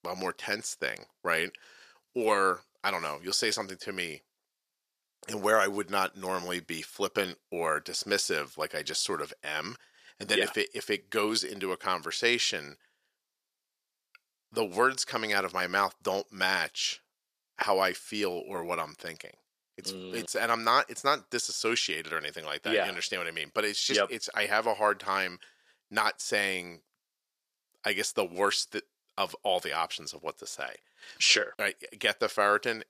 a, a more tense thing, right? Or I don't know, you'll say something to me, and where I would not normally be flippant or dismissive, like I just sort of am. And then yeah. if, it, if it goes into a conversation, the words coming out of my mouth don't match how I feel or what I'm thinking. It's mm. it's, and I'm not, it's not disassociated or anything like that. Yeah. You understand what I mean, but it's just, yep. it's, I have a hard time not saying, I guess the worst th- of all the options of what to say. Sure. Right. Get the ferritin.